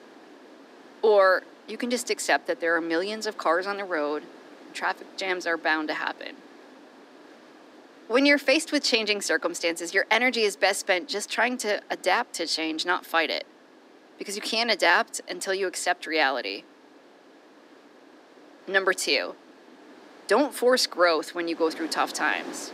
Or you can just accept that there are millions of cars on the road and traffic jams are bound to happen. When you're faced with changing circumstances, your energy is best spent just trying to adapt to change, not fight it, because you can't adapt until you accept reality. Number two, don't force growth when you go through tough times.